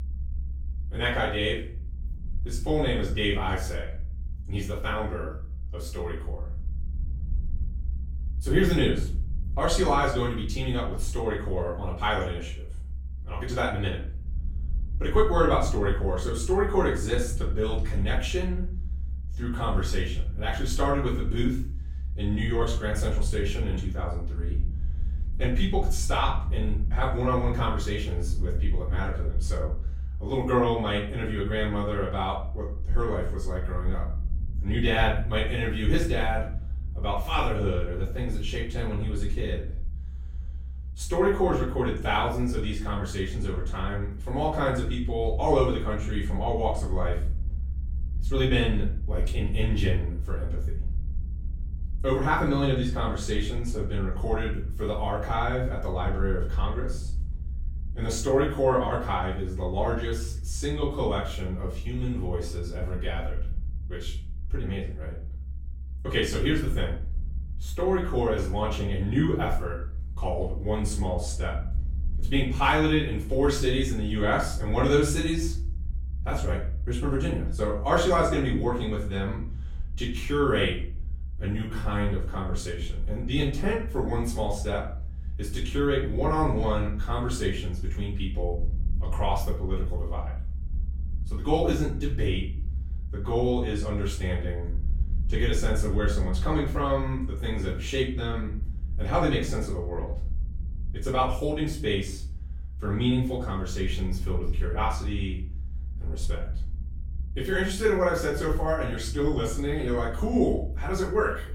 And that guy, Dave, his full name is Dave Isay, and he's the founder of StoryCorps. So here's the news. RCLI is going to be teaming up with StoryCorps on a pilot initiative, and I'll get to that in a minute. But a quick word about StoryCorps. So StoryCorps exists to build connection through conversation. It actually started with a booth in New York's Grand Central Station in 2003, and people could stop and have one-on-one conversations with people that matter to them, so a little girl might interview a grandmother about what her life was like growing up. A new dad might interview his dad about fatherhood or the things that shaped him when he was a kid. StoryCorps recorded thousands of these conversations over time from all kinds of people all over the country, from all walks of life. It's really been like an engine for empathy. Over half a million of these conversations have been recorded for the archive at the Library of Congress and the StoryCorps archive is the largest single collection of human voices ever gathered which pretty amazing right okay so here's the thing StoryCorps is launching a new effort called one small step it's being piloted in four cities in the US and one of those cities that's right richmond virginia so archila is going to be working with them to curate a new kind of conversation and the intent for one small step is to curate one on one conversations between people across the political divide. So the goal isn't debate. The goal is understanding to get a sense of where someone's coming from, the things that have shaped them, and how they make sense of the world. It's about holding space for meaningful conversations filled with curiosity and respect. If you're interested in what I've said so far and you're still listening and you're like, cool, how does it work?